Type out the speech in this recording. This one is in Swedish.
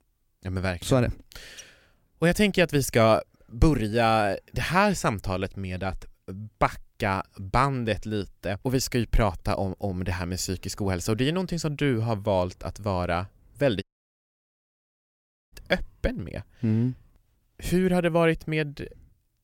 Mm. Ja, men verkligen. Så är det. Och jag tänker att vi ska börja det här samtalet med att backa bandet lite och vi ska ju prata om, om det här med psykisk ohälsa och det är någonting som du har valt att vara väldigt öppen med. Mm. Hur har det varit med